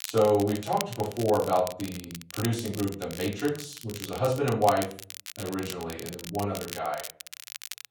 So, we've talked before about the producing group The Matrix, which was a husband and wife originally, and then one other guy.